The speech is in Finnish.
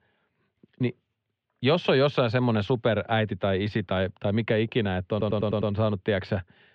Niin jos on jossain semmonen superäiti tai isi tai, tai, mikä ikinä, että on saanut